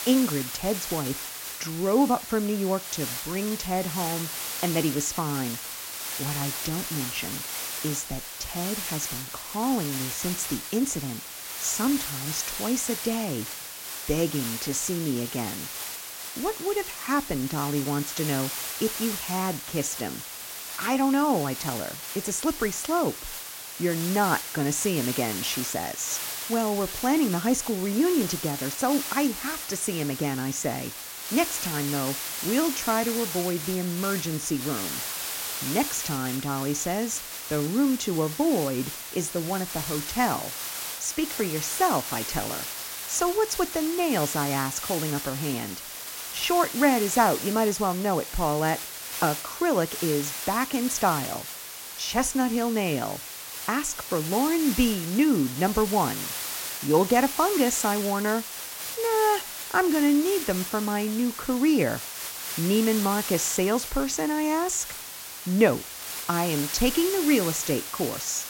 Ingrid, Ted's wife, drove up from New York to bring Ted home and that he was fine. What I don't mention is that Ted has been calling me since the incident, sometimes twice a day, begging to see me again. What would have happened, Dolly wants to know, if you had kissed him? I don't know, I tell her. It's a slippery slope. You're not going to see him again, she says. Well, we're planning the high school reunion together, so I have to see him again, I say. Next time though, we'll try to avoid the emergency room. Next time, Dolly says, the room to avoid is the one at the hotel. Speak for yourself, I tell her. So what's with the nails? I ask, holding up her hand. Short red is out, you might as well know it, Paulette. Acrylic is back in style. Chestnut Hill Nail. Ask for Lauren B. Nude number one. You'll get a fungus, I warn her. Nah. I'm going to need them for my new career. Neiman Marcus salesperson, I ask. No, I am taking the real estate course.